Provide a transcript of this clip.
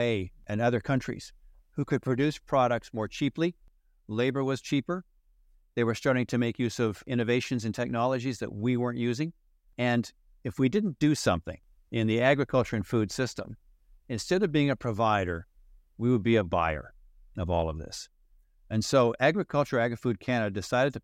in other countries who could produce products more cheaply, labor was cheaper. They were starting to make use of innovations and technologies that we weren't using. And if we didn't do something in the agriculture and food system, instead of being a provider, we would be a buyer of all of this. And so Agriculture, AgriFood Canada decided to